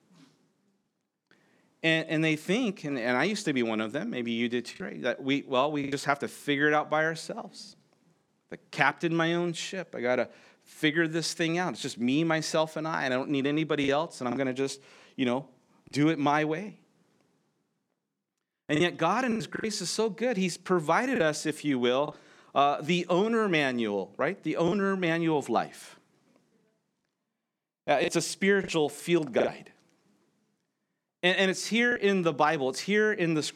And, and they think, and, and I used to be one of them, maybe you did too, right? That we, well, we just have to figure it out by ourselves. The captain, my own ship, I gotta figure this thing out. It's just me, myself, and I. And I don't need anybody else. And I'm gonna just, you know, do it my way. And yet, God and His grace is so good. He's provided us, if you will, uh, the owner manual, right? The owner manual of life. Uh, it's a spiritual field guide. And, and it's here in the Bible, it's here in the